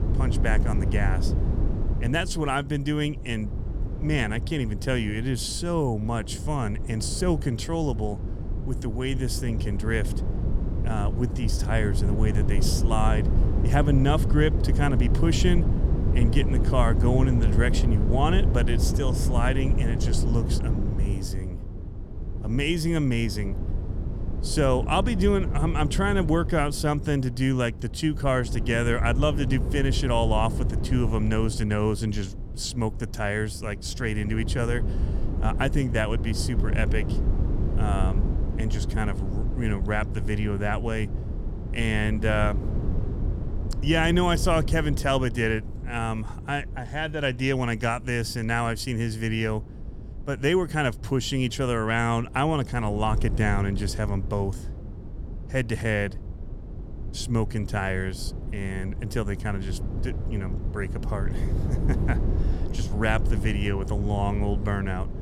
punch back on the gas. And that's what I've been doing. And man, I can't even tell you, it is so much fun and so controllable with the way this thing can drift uh, with these tires and the way that they slide. They have enough grip to kind of be pushing and getting the car going in the direction you want it, but it's still sliding and it just looks amazing. Amazing, amazing so i'll be doing I'm, I'm trying to work out something to do like the two cars together i'd love to do finish it all off with the two of them nose to nose and just smoke the tires like straight into each other uh, i think that would be super epic um, and just kind of you know wrap the video that way and uh, yeah i know i saw kevin talbot did it um, I, I had that idea when i got this and now i've seen his video but they were kind of pushing each other around. I want to kind of lock it down and just have them both head to head smoking tires and until they kind of just you know break apart. just wrap the video with a long old burnout.